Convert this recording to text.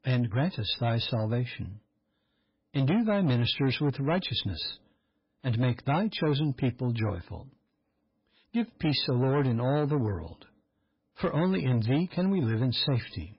and grant us thy salvation. Endue thy ministers with righteousness, and make thy chosen people joyful. Give peace, O Lord, in all the world, for only in Thee can we live in safety.